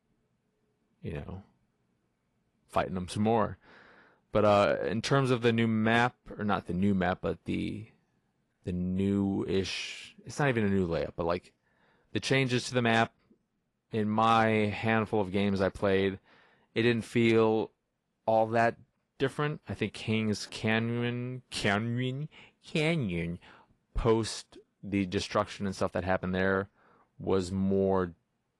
you know fighting them some more but uh in terms of the new map or not the new map but the the new ish it's not even a new layout but like the changes to the map, in my handful of games I played, it didn't feel all that different. I think King's Canyon, Canyon, Canyon, post the destruction and stuff that happened there, was more